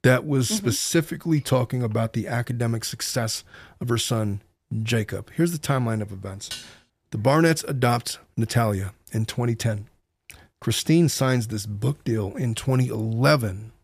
that was mm-hmm. specifically talking about the academic success of her son jacob here's the timeline of events the barnetts adopt natalia in 2010 christine signs this book deal in 2011